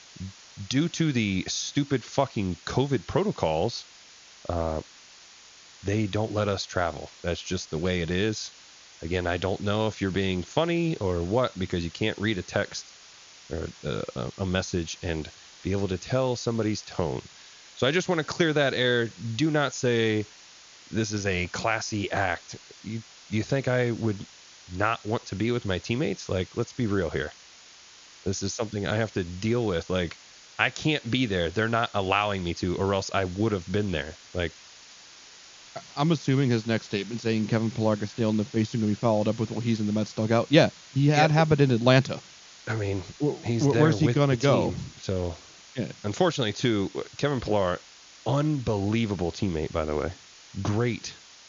due to the stupid fucking COVID protocols, uh, they don't let us travel. That's just the way it is. Again, I don't know if you're being funny or what, because you can't read a text or a, a message and be able to tell somebody's tone. So I just want to clear that air. Do not say this is a classy act. You you think I would not want to be with my teammates? Like, let's be real here. This is something I have to deal with. Like, I can't be there. They're not allowing me to, or else I would have been there. Like. I'm assuming his next statement saying Kevin Pillar gets still in the face and gonna be followed up with what well, he's in the Mets dugout. Yeah, he had yeah, happened in Atlanta. I mean, he's wh- there where's he with gonna the team. go. So, yeah, unfortunately, too, Kevin Pillar, unbelievable teammate, by the way, great,